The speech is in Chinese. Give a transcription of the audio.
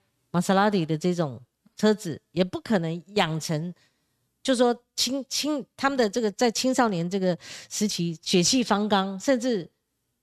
玛莎拉蒂的这种车子也不可能养成，就说青青他们的这个在青少年这个时期血气方刚，甚至